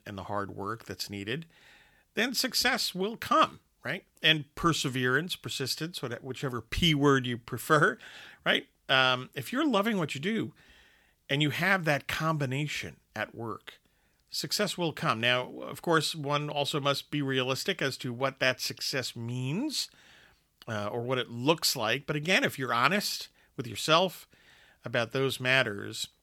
and the hard work that's needed then success will come right and perseverance persistence whatever, whichever p word you prefer right um if you're loving what you do and you have that combination at work Success will come. Now, of course, one also must be realistic as to what that success means uh, or what it looks like. But again, if you're honest with yourself about those matters